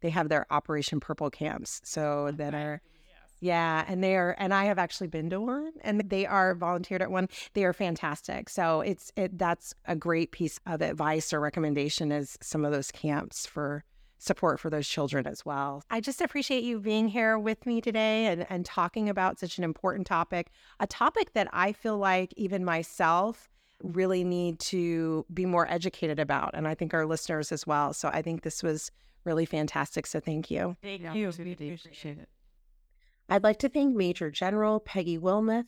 they have their operation purple camps so then are yeah, and they are and I have actually been to one and they are volunteered at one. They are fantastic. So it's it that's a great piece of advice or recommendation is some of those camps for support for those children as well. I just appreciate you being here with me today and, and talking about such an important topic, a topic that I feel like even myself really need to be more educated about and I think our listeners as well. So I think this was really fantastic. So thank you. Thank you. Thank you. We appreciate it. I'd like to thank Major General Peggy